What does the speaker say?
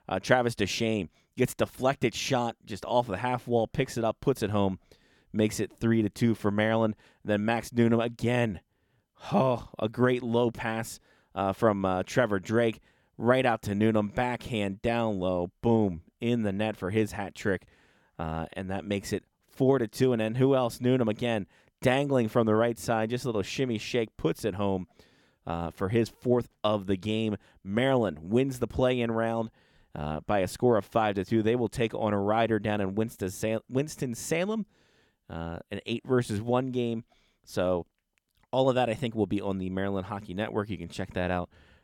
Uh, travis shame gets deflected shot just off the half wall, picks it up, puts it home, makes it three to two for maryland. then max noonan again. Oh, a great low pass uh, from uh, trevor drake right out to noonan backhand down low, boom, in the net for his hat trick. Uh, and that makes it four to two and then who else noonan again? dangling from the right side, just a little shimmy shake, puts it home uh, for his fourth of the game. maryland wins the play-in round. Uh, by a score of five to two, they will take on a Rider down in Winston Salem, uh, an eight versus one game. So, all of that I think will be on the Maryland Hockey Network. You can check that out